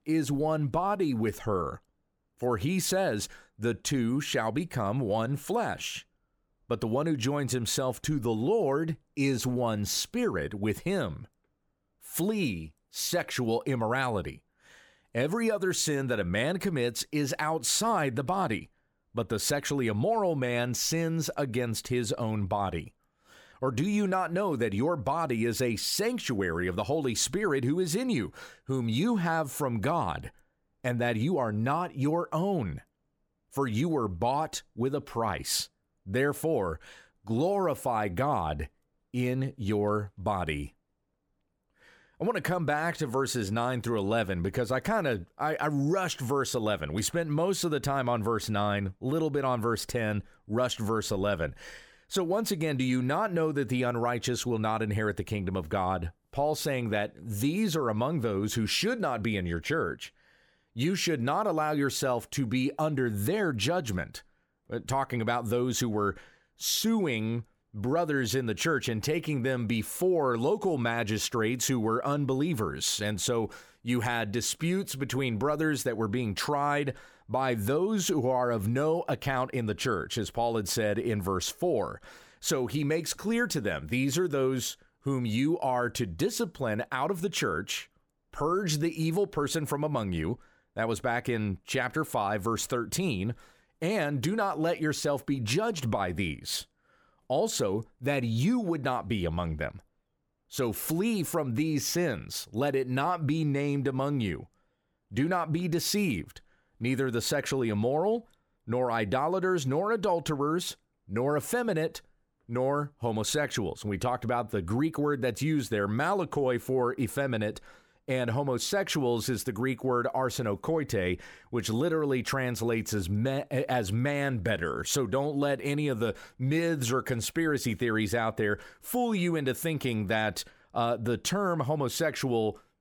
is one body with her? For he says, The two shall become one flesh. But the one who joins himself to the Lord is one spirit with him. Flee sexual immorality. Every other sin that a man commits is outside the body, but the sexually immoral man sins against his own body. Or do you not know that your body is a sanctuary of the Holy Spirit who is in you, whom you have from God, and that you are not your own? For you were bought with a price. Therefore, glorify God in your body. I want to come back to verses nine through eleven because I kind of I, I rushed verse eleven. We spent most of the time on verse nine, a little bit on verse ten, rushed verse eleven. So once again, do you not know that the unrighteous will not inherit the kingdom of God? Paul saying that these are among those who should not be in your church. You should not allow yourself to be under their judgment. Talking about those who were suing. Brothers in the church and taking them before local magistrates who were unbelievers. And so you had disputes between brothers that were being tried by those who are of no account in the church, as Paul had said in verse 4. So he makes clear to them these are those whom you are to discipline out of the church, purge the evil person from among you. That was back in chapter 5, verse 13. And do not let yourself be judged by these also that you would not be among them so flee from these sins let it not be named among you do not be deceived neither the sexually immoral nor idolaters nor adulterers nor effeminate nor homosexuals we talked about the greek word that's used there malakoi for effeminate and homosexuals is the greek word arsenokoite, which literally translates as, me, as man better. so don't let any of the myths or conspiracy theories out there fool you into thinking that uh, the term homosexual